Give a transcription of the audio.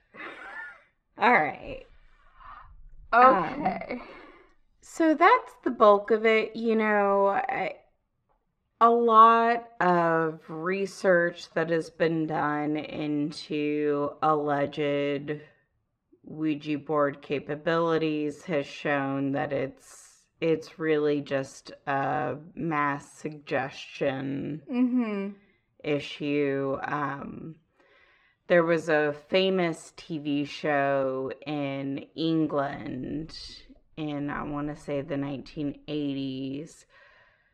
All right. Okay. Um, so that's the bulk of it. You know, I. A lot of research that has been done into alleged Ouija board capabilities has shown that it's it's really just a mass suggestion mm-hmm. issue. Um, there was a famous TV show in England in I want to say the 1980s